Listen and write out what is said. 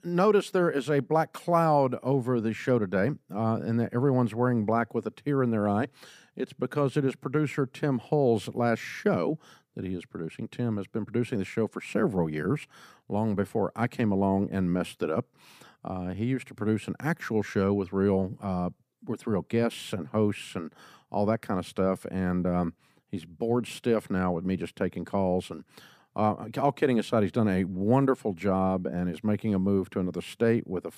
notice there is a black cloud over the show today, uh, and that everyone's wearing black with a tear in their eye, it's because it is producer Tim Hull's last show that he is producing. Tim has been producing the show for several years, long before I came along and messed it up. Uh, he used to produce an actual show with real uh, with real guests and hosts and all that kind of stuff, and. Um, He's bored stiff now with me just taking calls. And uh, all kidding aside, he's done a wonderful job, and is making a move to another state with a